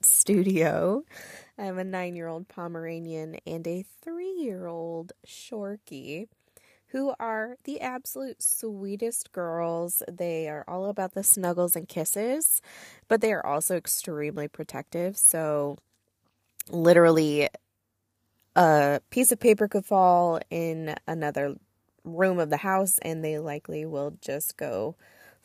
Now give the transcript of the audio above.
studio. I have a nine-year-old Pomeranian and a three-year-old Shorky who are the absolute sweetest girls they are all about the snuggles and kisses but they are also extremely protective so literally a piece of paper could fall in another room of the house and they likely will just go